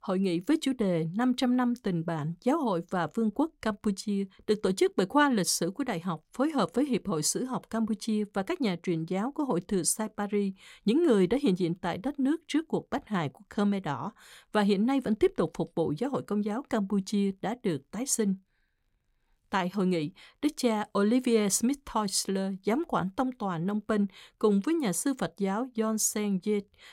Hội nghị với chủ đề 500 năm tình bạn, giáo hội và vương quốc Campuchia được tổ chức bởi khoa lịch sử của đại học phối hợp với Hiệp hội Sử học Campuchia và các nhà truyền giáo của hội thừa Sai Paris, những người đã hiện diện tại đất nước trước cuộc bách hài của Khmer Đỏ và hiện nay vẫn tiếp tục phục vụ giáo hội công giáo Campuchia đã được tái sinh. Tại hội nghị, đức cha Olivier smith Toysler, giám quản tông tòa nông Pinh cùng với nhà sư Phật giáo John Sen Yit